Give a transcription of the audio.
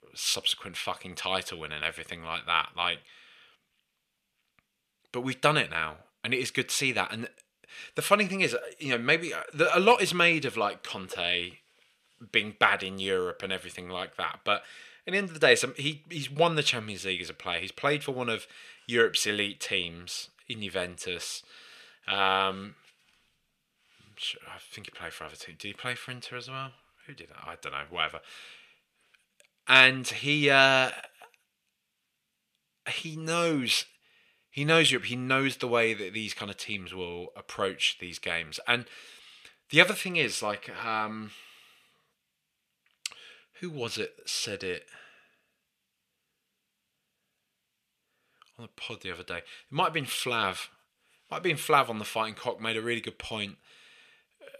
subsequent fucking title win and everything like that. Like, but we've done it now, and it is good to see that. And the funny thing is, you know, maybe a lot is made of like Conte being bad in Europe and everything like that. But at the end of the day, he he's won the Champions League as a player. He's played for one of Europe's elite teams in Juventus. Um, I think he played for other team. do you play for Inter as well? Who did that? I don't know. Whatever. And he, uh, he knows, he knows Europe. He knows the way that these kind of teams will approach these games. And the other thing is, like, um who was it that said it on the pod the other day? It might have been Flav. It might have been Flav on the Fighting Cock made a really good point.